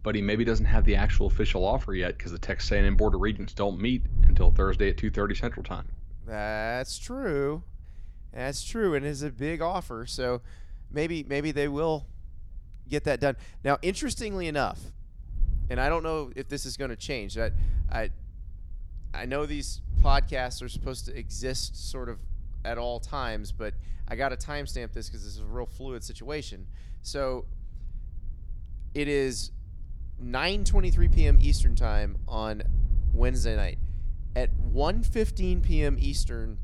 But he maybe doesn't have the actual official offer yet because the text and in Board of Regents don't meet until Thursday at 230 Central Time. That's true. That's true. And it is a big offer. So maybe, maybe they will get that done. Now, interestingly enough, and I don't know if this is going to change that I I know these podcasts are supposed to exist sort of at all times, but I gotta timestamp this because this is a real fluid situation. So it is 9.23 p.m. Eastern time on Wednesday night at 1:15 p.m. Eastern